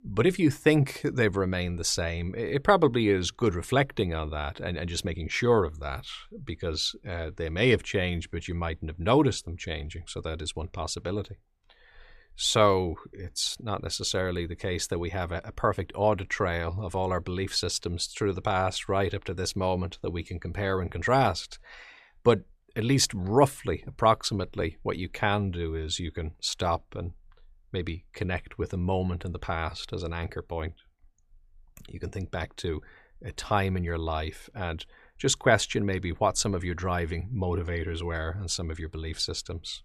But if you think they've remained the same, it probably is good reflecting on that and, and just making sure of that because uh, they may have changed, but you mightn't have noticed them changing. So that is one possibility. So it's not necessarily the case that we have a, a perfect audit trail of all our belief systems through the past right up to this moment that we can compare and contrast. But at least roughly, approximately, what you can do is you can stop and Maybe connect with a moment in the past as an anchor point. You can think back to a time in your life and just question maybe what some of your driving motivators were and some of your belief systems